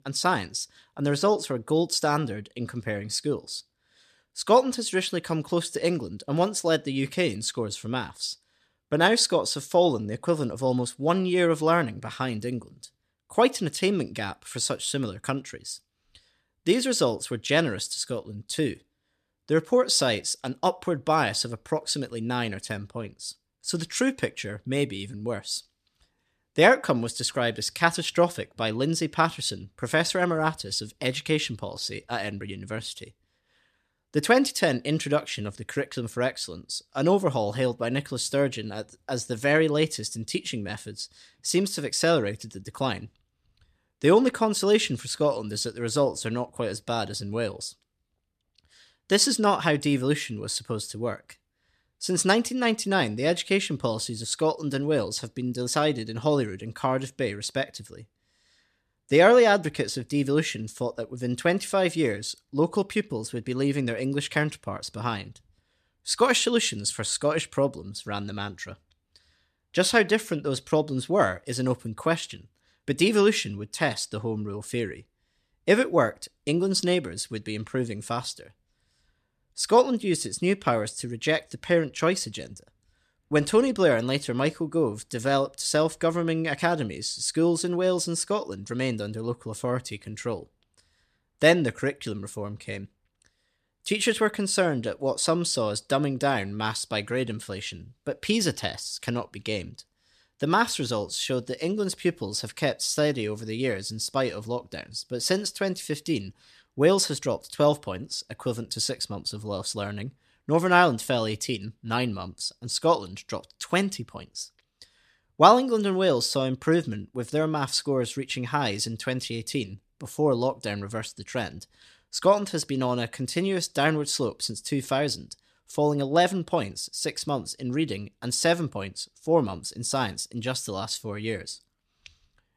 and science, and the results are a gold standard in comparing schools. Scotland has traditionally come close to England and once led the UK in scores for maths. But now Scots have fallen the equivalent of almost 1 year of learning behind England, quite an attainment gap for such similar countries. These results were generous to Scotland too. The report cites an upward bias of approximately 9 or 10 points, so the true picture may be even worse. The outcome was described as catastrophic by Lindsay Patterson, Professor Emeritus of Education Policy at Edinburgh University. The 2010 introduction of the curriculum for excellence, an overhaul hailed by Nicholas Sturgeon at, as the very latest in teaching methods, seems to have accelerated the decline. The only consolation for Scotland is that the results are not quite as bad as in Wales. This is not how devolution was supposed to work. Since 1999, the education policies of Scotland and Wales have been decided in Holyrood and Cardiff Bay respectively. The early advocates of devolution thought that within 25 years, local pupils would be leaving their English counterparts behind. Scottish solutions for Scottish problems ran the mantra. Just how different those problems were is an open question, but devolution would test the Home Rule theory. If it worked, England's neighbours would be improving faster. Scotland used its new powers to reject the parent choice agenda when tony blair and later michael gove developed self-governing academies schools in wales and scotland remained under local authority control then the curriculum reform came teachers were concerned at what some saw as dumbing down mass by grade inflation but pisa tests cannot be gamed the mass results showed that england's pupils have kept steady over the years in spite of lockdowns but since 2015 wales has dropped 12 points equivalent to six months of lost learning Northern Ireland fell 18, 9 months, and Scotland dropped 20 points. While England and Wales saw improvement with their math scores reaching highs in 2018, before lockdown reversed the trend, Scotland has been on a continuous downward slope since 2000, falling 11 points, 6 months in reading, and 7 points, 4 months in science in just the last 4 years.